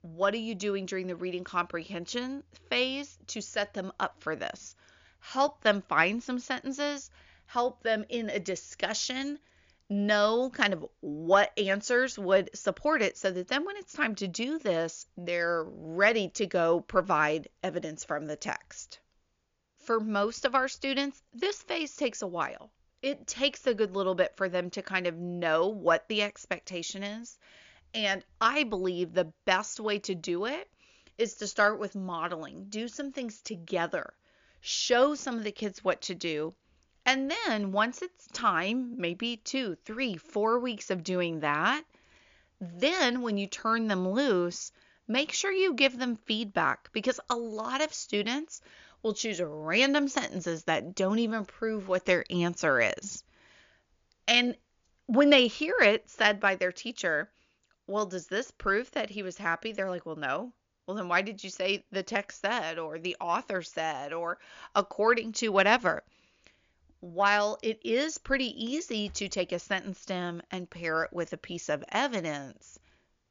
what are you doing during the reading comprehension phase to set them up for this? Help them find some sentences, help them in a discussion, know kind of what answers would support it so that then when it's time to do this, they're ready to go provide evidence from the text. For most of our students, this phase takes a while. It takes a good little bit for them to kind of know what the expectation is. And I believe the best way to do it is to start with modeling, do some things together, show some of the kids what to do. And then, once it's time maybe two, three, four weeks of doing that then, when you turn them loose, make sure you give them feedback because a lot of students. Will choose random sentences that don't even prove what their answer is. And when they hear it said by their teacher, well, does this prove that he was happy? They're like, well, no. Well, then why did you say the text said, or the author said, or according to whatever? While it is pretty easy to take a sentence stem and pair it with a piece of evidence,